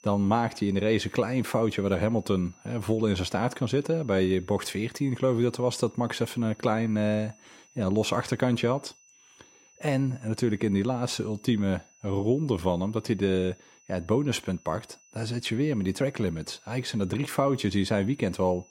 Dan maakt hij in de race een klein foutje waar de Hamilton hè, vol in zijn staart kan zitten. Bij bocht 14 geloof ik dat er was dat Max even een klein eh, ja, los achterkantje had. En natuurlijk in die laatste ultieme ronde van hem, dat hij de, ja, het bonuspunt pakt. Daar zet je weer met die track tracklimits. Eigenlijk zijn dat drie foutjes die zijn weekend wel,